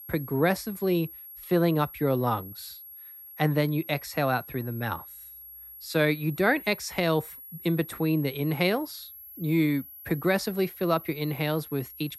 progressively filling up your lungs. And then you exhale out through the mouth. So you don't exhale in between the inhales. You progressively fill up your inhales with each